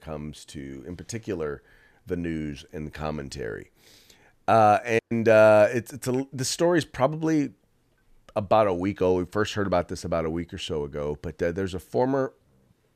comes to, in particular, the news and the commentary. Uh, and uh, it's, it's a, the story's probably about a week old. We first heard about this about a week or so ago, but uh, there's a former